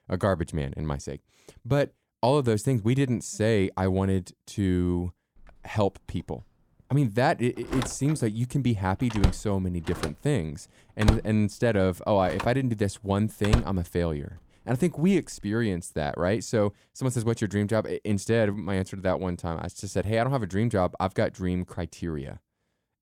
a garbage man in my sake. But all of those things, we didn't say I wanted to help people. I mean, that, it, it seems like you can be happy doing so many different things. And, and instead of, oh, I, if I didn't do this one thing, I'm a failure and i think we experience that right so someone says what's your dream job instead my answer to that one time i just said hey i don't have a dream job i've got dream criteria